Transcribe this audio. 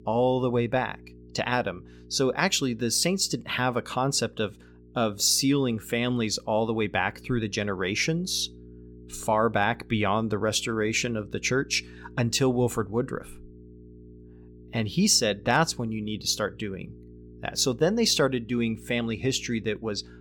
all the way back to Adam. So actually, the Saints didn't have a concept of. Of sealing families all the way back through the generations, far back beyond the restoration of the church, until Wilford Woodruff. And he said, that's when you need to start doing that. So then they started doing family history that was